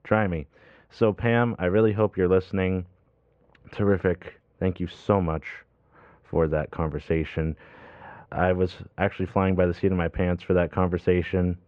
Try me. So, Pam, I really hope you're listening. Terrific. Thank you so much for that conversation. I was actually flying by the seat of my pants for that conversation.